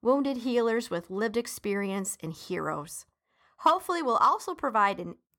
wounded healers with lived experience and heroes. Hopefully, we'll also provide a